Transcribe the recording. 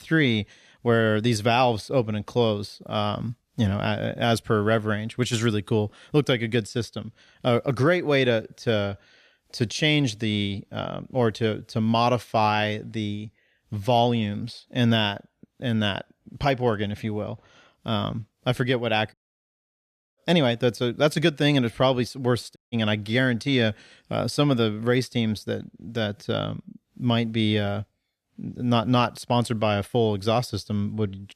three, where these valves open and close, um, you know, a, as per rev range, which is really cool. Looked like a good system, a, a great way to to to change the um, or to to modify the volumes in that in that pipe organ if you will um i forget what acronym anyway that's a that's a good thing and it's probably worth sticking and i guarantee you uh some of the race teams that that um, might be uh not not sponsored by a full exhaust system would